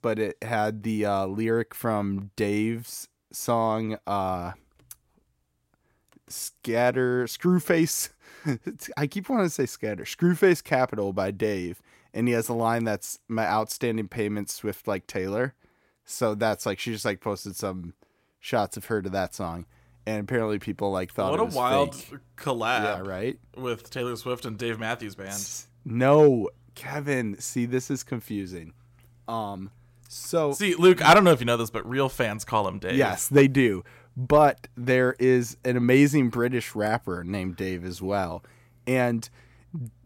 but it had the uh, lyric from Dave's song, uh, Scatter, Screwface. I keep wanting to say Scatter, Screwface Capital by Dave. And he has a line that's, my outstanding payment swift like Taylor. So that's like she just like posted some shots of her to that song, and apparently people like thought what it was a wild fake. collab, yeah, right? With Taylor Swift and Dave Matthews Band. No, Kevin. See, this is confusing. Um So, see, Luke, I don't know if you know this, but real fans call him Dave. Yes, they do. But there is an amazing British rapper named Dave as well. And